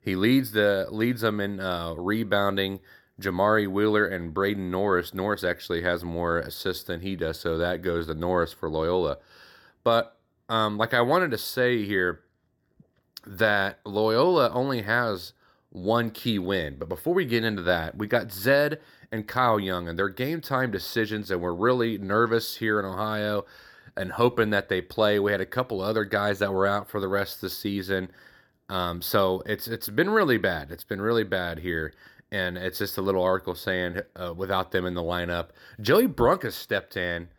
He leads the leads them in uh, rebounding. Jamari Wheeler and Braden Norris. Norris actually has more assists than he does, so that goes to Norris for Loyola. But um, like I wanted to say here, that Loyola only has. One key win, but before we get into that, we got Zed and Kyle Young and their game time decisions, and we're really nervous here in Ohio, and hoping that they play. We had a couple other guys that were out for the rest of the season, um, so it's it's been really bad. It's been really bad here, and it's just a little article saying uh, without them in the lineup, Joey Brunk has stepped in,